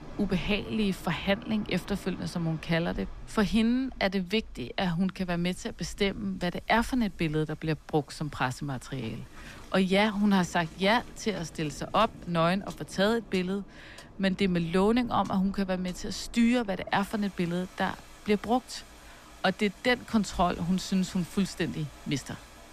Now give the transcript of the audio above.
ubehagelige forhandling efterfølgende som hun kalder det. For hende er det vigtigt at hun kan være med til at bestemme hvad det er for et billede der bliver brugt som pressemateriale. Og ja, hun har sagt ja til at stille sig op nøgen og få taget et billede men det er med lovning om, at hun kan være med til at styre, hvad det er for et billede, der bliver brugt. Og det er den kontrol, hun synes, hun fuldstændig mister.